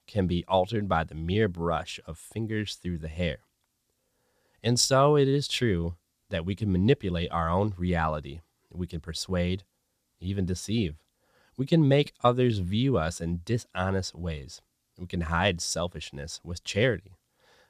can be altered by the mere brush of fingers through the hair. And so it is true that we can manipulate our own reality. We can persuade, even deceive. We can make others view us in dishonest ways. We can hide selfishness with charity,